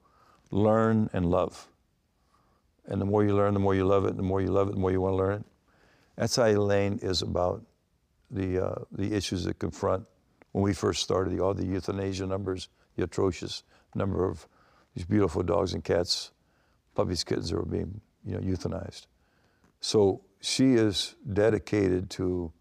learn and love. And the more you learn, the more you love it. And the more you love it, the more you want to learn it. That's how Elaine is about the, uh, the issues that confront. When we first started, all the euthanasia numbers—the atrocious number of these beautiful dogs and cats, puppies, kittens that were being, you know, euthanized—so she is dedicated to